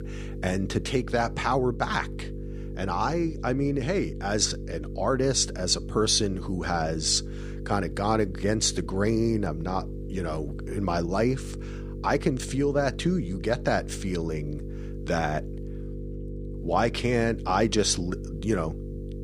and to take that power back. And I, I mean, hey, as an artist, as a person who has kind of gone against the grain, I'm not, you know, in my life, I can feel that too. You get that feeling that, why can't I just, you know,